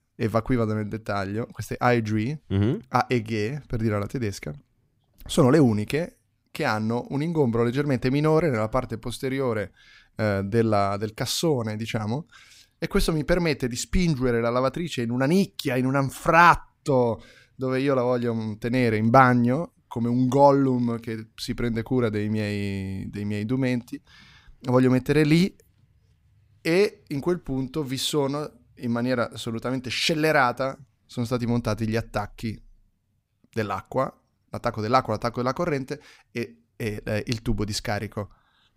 e va qui vado nel dettaglio queste AEG mm-hmm. per dire la tedesca sono le uniche che hanno un ingombro leggermente minore nella parte posteriore uh, della, del cassone diciamo e questo mi permette di spingere la lavatrice in una nicchia in un anfratto dove io la voglio tenere in bagno come un gollum che si prende cura dei miei, dei miei dumenti Voglio mettere lì e in quel punto vi sono in maniera assolutamente scellerata, sono stati montati gli attacchi dell'acqua, l'attacco dell'acqua, l'attacco della corrente e, e eh, il tubo di scarico